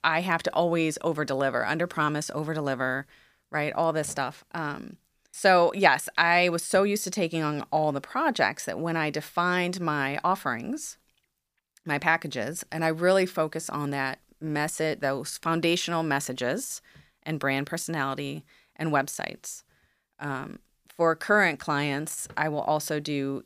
i have to always over deliver under promise over deliver right all this stuff um, so yes i was so used to taking on all the projects that when i defined my offerings my packages and i really focus on that message those foundational messages and brand personality and websites um, for current clients i will also do